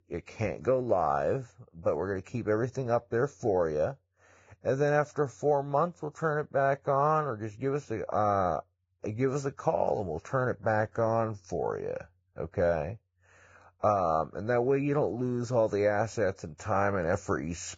can't go live, but we're gonna keep everything up there for you. And then after four months, we'll turn it back on, or just give us a uh, give us a call, and we'll turn it back on for you, okay? Um, and that way, you don't lose all the assets and time and effort you